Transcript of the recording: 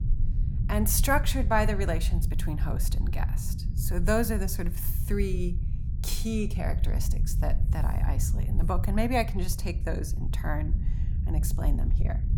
And structured by the relations between host and guest. So, those are the sort of three key characteristics that, that I isolate in the book. And maybe I can just take those in turn and explain them here.